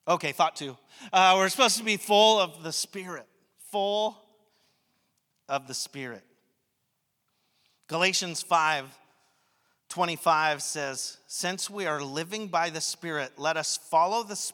Okay, thought two. Uh, we're supposed to be full of the Spirit, full of the Spirit. Galatians five twenty five says, "Since we are living by the Spirit, let us follow the